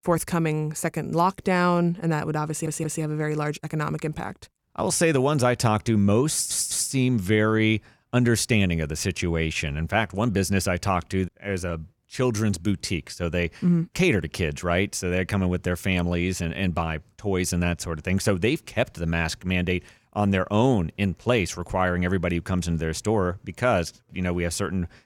forthcoming second lockdown, and that would obviously have a very large economic impact. I will say the ones I talked to most seem very understanding of the situation. In fact, one business I talked to is a children's boutique so they mm-hmm. cater to kids right so they're coming with their families and, and buy toys and that sort of thing so they've kept the mask mandate on their own in place requiring everybody who comes into their store because you know we have certain